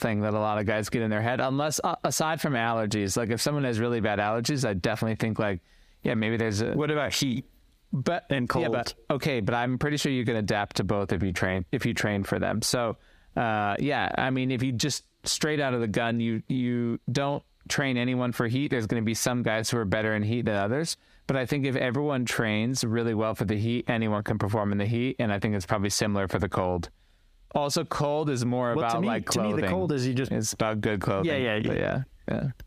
that a lot of guys get in their head. Unless aside from allergies. Like if someone has really bad allergies, I definitely think like yeah, maybe there's a What about heat? But and cold. Yeah, but okay, but I'm pretty sure you can adapt to both if you train if you train for them. So uh yeah, I mean if you just straight out of the gun you you don't Train anyone for heat. There's going to be some guys who are better in heat than others. But I think if everyone trains really well for the heat, anyone can perform in the heat. And I think it's probably similar for the cold. Also, cold is more well, about me, like clothing. To me, the cold is you just. It's about good clothing. Yeah, yeah yeah. yeah, yeah.